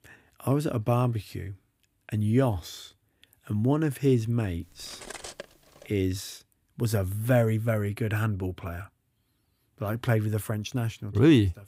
I was at a barbecue and Yoss and one of his mates is was a very very good handball player like played with the French National really